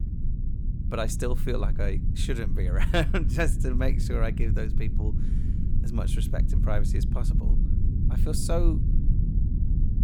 But I still feel like I shouldn't be around just to make sure I give those people as much respect and privacy as possible. I feel so